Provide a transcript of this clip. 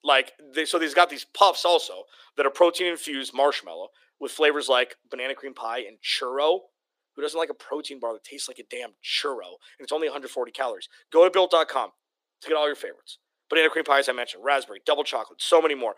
like they, so. These got these puffs also that are protein infused marshmallow with flavors like banana cream pie and churro. Who doesn't like a protein bar that tastes like a damn churro? And it's only 140 calories. Go to built.com to get all your favorites: banana cream pie, as I mentioned, raspberry, double chocolate. So many more.